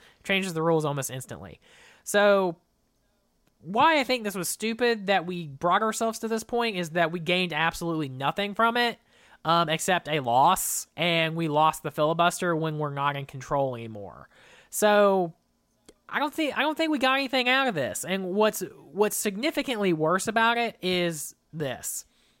changes the rules almost instantly. So. Why I think this was stupid that we brought ourselves to this point is that we gained absolutely nothing from it um, except a loss and we lost the filibuster when we're not in control anymore. So I don't think I don't think we got anything out of this. And what's what's significantly worse about it is this.